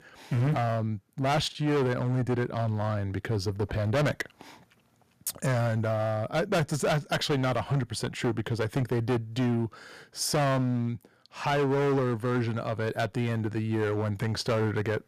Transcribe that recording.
Um, last year, they only did it online because of the pandemic. And uh, I, that's actually not a hundred percent true because I think they did do some high roller version of it at the end of the year when things started to get